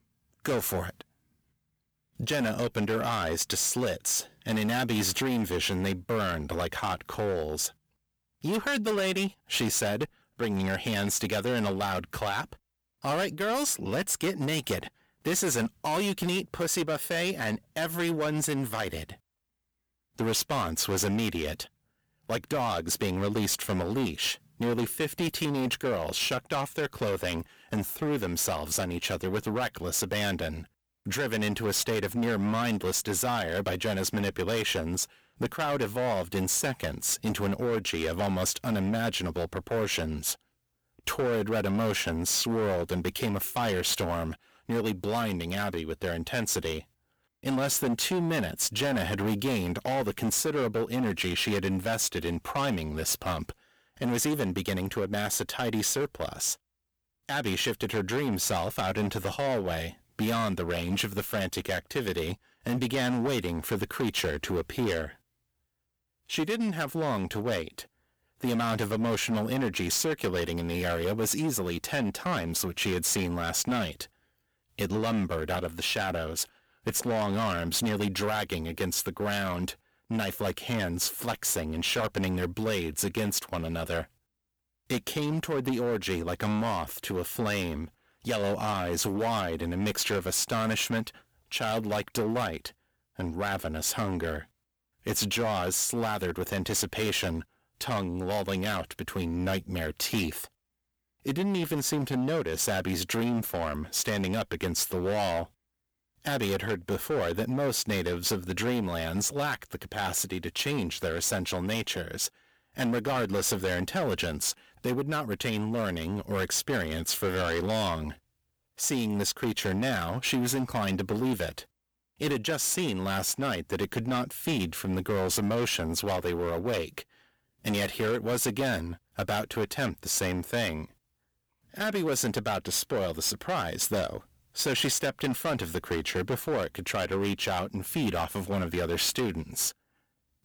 go for it. Jenna opened her eyes to slits, and in Abby's dream vision they burned like hot coals. You heard the lady, she said. Bringing her hands together in a loud clap. All right, girls, let's get naked. This is an all you can eat pussy buffet, and everyone's invited. The response was immediate. Like dogs being released from a leash, nearly fifty teenage girls shucked off their clothing and threw themselves on each other with reckless abandon. Driven into a state of near mindless desire by Jenna's manipulations, the crowd evolved in seconds into an orgy of almost unimaginable proportions. Torrid red emotions swirled and became a firestorm, nearly blinding Abby with their intensity. In less than two minutes, Jenna had regained all the considerable energy she had invested in priming this pump, and was even beginning to amass a tidy surplus. Abby shifted her dream self out into the hallway, beyond the range of the frantic activity, and began waiting for the creature to appear. She didn't have long to wait. The amount of emotional energy circulating in the area was easily ten times what she had seen last night. It lumbered out of the shadows, its long arms nearly dragging against the ground, knife like hands flexing and sharpening their blades against one another. It came toward the orgy like a moth to a flame, yellow eyes wide in a mixture of astonishment, childlike delight, and ravenous hunger. Its jaws slathered with anticipation, tongue lolling out between nightmare teeth. It didn't even seem to notice Abby's dream form standing up against the wall. Abby had heard before that most natives of the dreamlands lacked the capacity to change their essential natures, and, regardless of their intelligence, they would not retain learning or experience for very long. Seeing this creature now, she was inclined to believe it. It had just seen last night that it could not feed from the girls' emotions while they were awake, and yet here it was again, about to attempt the same thing. Abby wasn't about to spoil the surprise, though, so she stepped in front of the creature before it could try to reach out and feed off of one of the other students.